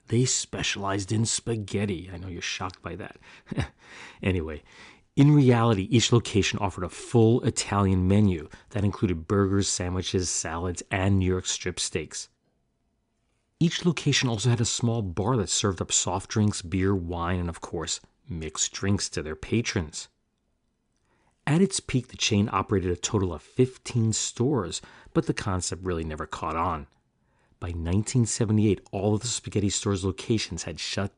They specialized in spaghetti. I know you're shocked by that. anyway. In reality, each location offered a full Italian menu that included burgers, sandwiches, salads, and New York strip steaks. Each location also had a small bar that served up soft drinks, beer, wine, and of course, mixed drinks to their patrons. At its peak, the chain operated a total of 15 stores, but the concept really never caught on. By 1978, all of the spaghetti stores' locations had shut